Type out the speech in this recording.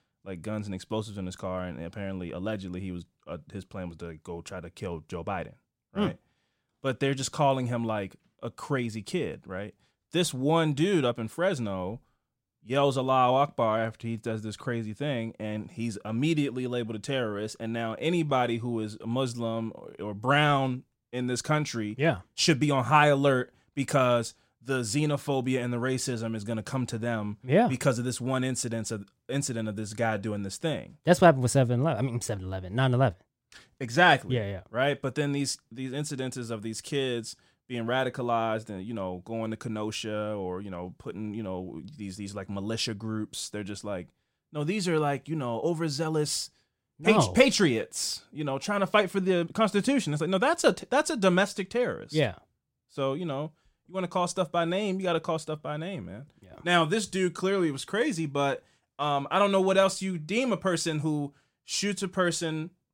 like guns and explosives in his car, and apparently, allegedly, he was uh, his plan was to go try to kill Joe Biden, right? Mm. But they're just calling him like a crazy kid, right? This one dude up in Fresno yells Allah Akbar after he does this crazy thing, and he's immediately labeled a terrorist. And now anybody who is a Muslim or brown in this country, yeah, should be on high alert because. The xenophobia and the racism is going to come to them, yeah. because of this one incident of incident of this guy doing this thing. That's what happened with seven eleven. I mean, seven eleven, nine eleven, exactly. Yeah, yeah, right. But then these these incidences of these kids being radicalized and you know going to Kenosha or you know putting you know these these like militia groups. They're just like no, these are like you know overzealous no. patriots, you know, trying to fight for the constitution. It's like no, that's a that's a domestic terrorist. Yeah, so you know. You want to call stuff by name? You got to call stuff by name, man. Yeah. Now this dude clearly was crazy, but um, I don't know what else you deem a person who shoots a person